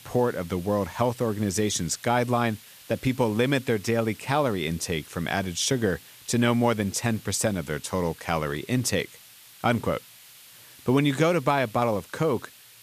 of the World Health Organization's guideline that people limit their daily calorie intake from added sugar to no more than 10% of their total calorie intake, unquote. But when you go to buy a bottle of Coke,